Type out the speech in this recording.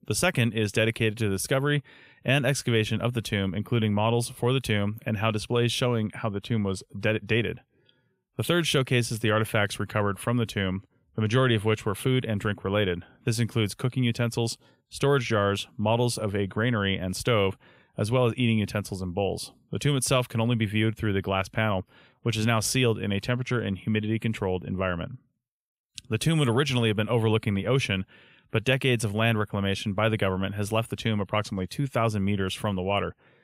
The second is dedicated to the discovery and excavation of the tomb, including models for the tomb and how displays showing how the tomb was de- dated. The third showcases the artifacts recovered from the tomb, the majority of which were food and drink related. This includes cooking utensils, storage jars, models of a granary and stove. As well as eating utensils and bowls. The tomb itself can only be viewed through the glass panel, which is now sealed in a temperature and humidity controlled environment. The tomb would originally have been overlooking the ocean, but decades of land reclamation by the government has left the tomb approximately 2,000 meters from the water.